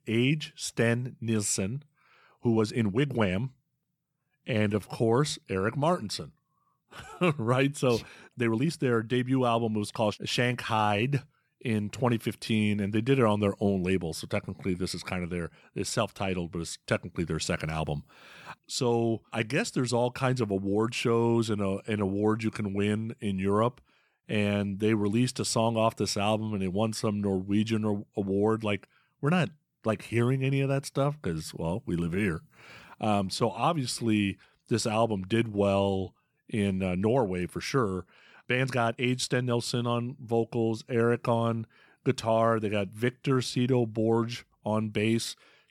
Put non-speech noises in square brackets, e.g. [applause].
Age Sten Nielsen, who was in Wigwam. And of course, Eric Martinson. [laughs] right. So they released their debut album. It was called Shank Hyde in 2015, and they did it on their own label. So technically, this is kind of their, it's self titled, but it's technically their second album. So I guess there's all kinds of award shows and a, an award you can win in Europe. And they released a song off this album and they won some Norwegian award. Like, we're not like hearing any of that stuff because, well, we live here. Um, so obviously, this album did well. In uh, Norway, for sure. Bands got Age Sten Nelson on vocals, Eric on guitar. They got Victor Cito Borge on bass,